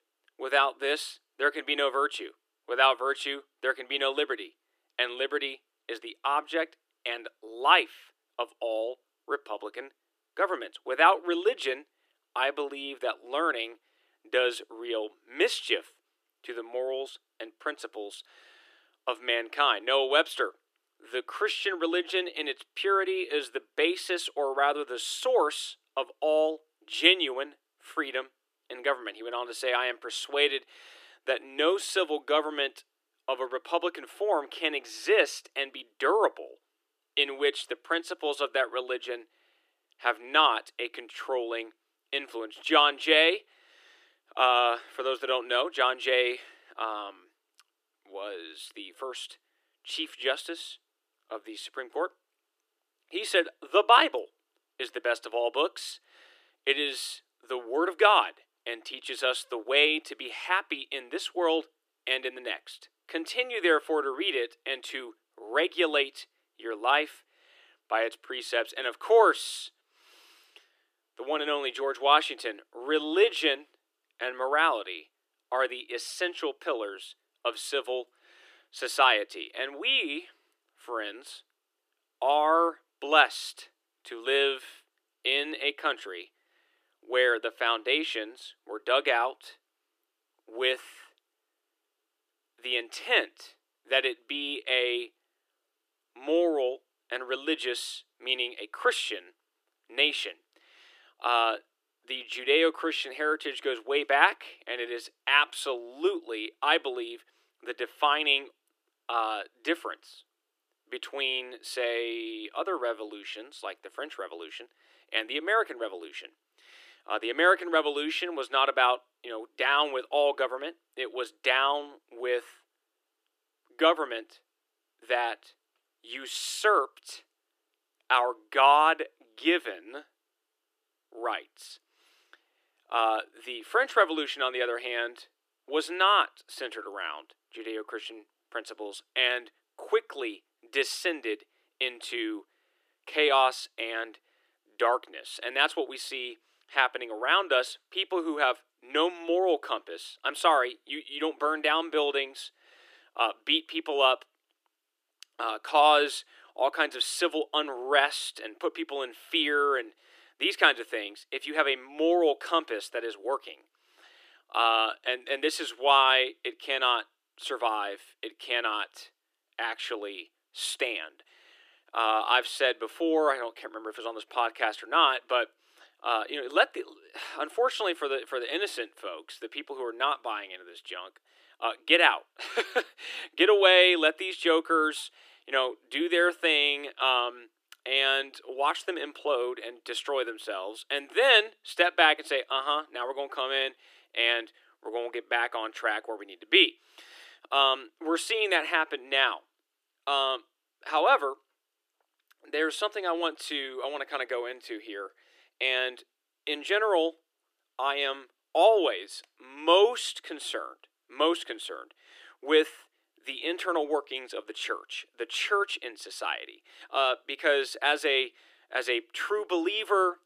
Without this, there can be no virtue. Without virtue, there can be no liberty. And liberty is the object and life of all Republican governments. Without religion, I believe that learning does real mischief to the morals and principles of mankind. Noah Webster. The Christian religion in its purity is the basis, or rather the source, of all genuine freedom in government. He went on to say, I am persuaded that no civil government of a Republican form can exist and be durable in which the principles of that religion have not a controlling influence. John Jay, uh, for those that don't know, John Jay um, was the first Chief Justice. Of the Supreme Court. He said, The Bible is the best of all books. It is the Word of God and teaches us the way to be happy in this world and in the next. Continue, therefore, to read it and to regulate your life by its precepts. And of course, the one and only George Washington, religion and morality are the essential pillars of civil society. And we friends are blessed to live in a country where the foundations were dug out with the intent that it be a moral and religious meaning a christian nation uh, the judeo-christian heritage goes way back and it is absolutely i believe the defining uh, difference between, say, other revolutions like the french revolution and the american revolution. Uh, the american revolution was not about, you know, down with all government. it was down with government that usurped our god-given rights. Uh, the french revolution, on the other hand, was not centered around judeo-christian principles and quickly, descended into chaos and darkness. And that's what we see happening around us. People who have no moral compass, I'm sorry, you, you don't burn down buildings, uh, beat people up, uh, cause all kinds of civil unrest and put people in fear and these kinds of things if you have a moral compass that is working. Uh, and and this is why it cannot survive. it cannot actually, Stand. Uh, I've said before. I don't can't remember if it was on this podcast or not. But uh, you know, let the. Unfortunately, for the for the innocent folks, the people who are not buying into this junk, uh, get out, get away. Let these jokers, you know, do their thing um, and watch them implode and destroy themselves. And then step back and say, uh huh. Now we're going to come in and we're going to get back on track where we need to be. Um, we're seeing that happen now. Um, however there's something i want to i want to kind of go into here and in general i am always most concerned most concerned with the internal workings of the church the church in society uh, because as a as a true believer